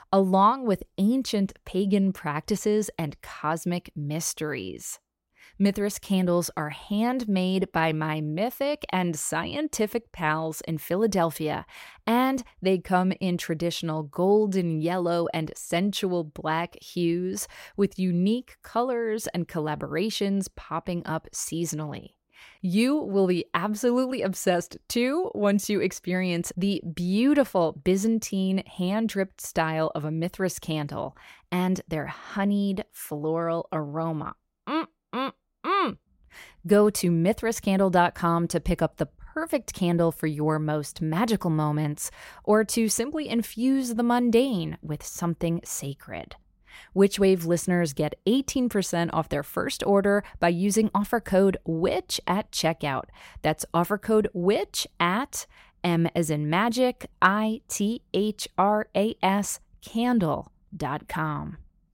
along with ancient pagan practices and cosmic mysteries. Mithras candles are handmade by my mythic and scientific pals in Philadelphia, and they come in traditional golden yellow and sensual black hues with unique colors and collaborations popping up seasonally. You will be absolutely obsessed too once you experience the beautiful Byzantine hand dripped style of a Mithras candle and their honeyed floral aroma go to mithrascandle.com to pick up the perfect candle for your most magical moments or to simply infuse the mundane with something sacred witchwave listeners get 18% off their first order by using offer code witch at checkout that's offer code witch at m as in magic i t h r a s candle.com